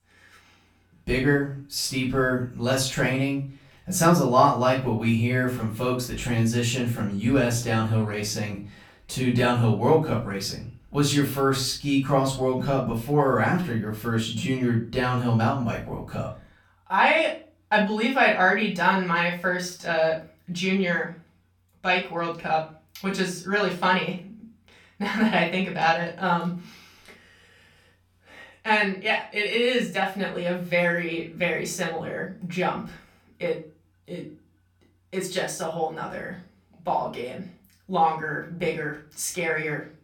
Bigger, steeper, less training. It sounds a lot like what we hear from folks that transition from U.S. downhill racing to downhill World Cup racing. Was your first ski cross World Cup before or after your first junior downhill mountain bike World Cup? I I believe I'd already done my first uh, junior. Bike World Cup, which is really funny now that I think about it. Um, and yeah, it, it is definitely a very, very similar jump. It, it, it's just a whole nother ball game. Longer, bigger, scarier,